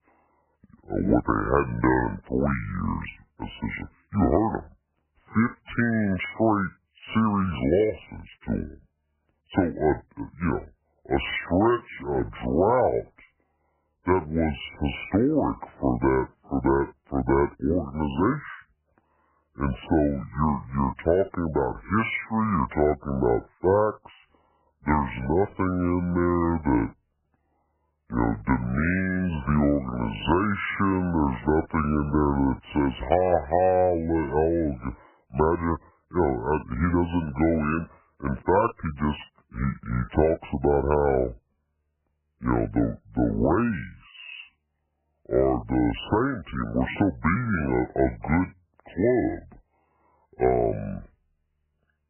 uh, what they hadn't done in three years essentially. you heard him. 15 straight series losses to them. so, a, you know, a stretch, a drought that was historic for that, for that, for that organization. and so you're, you're talking about history. you're talking about facts. There's nothing in there that, you know, demeans the organization. There's nothing in there that says "ha ha." Le, Imagine, you know, he doesn't go in. In fact, he just he, he talks about how, you know, the the Rays are the same team. We're still beating a, a good club. Um,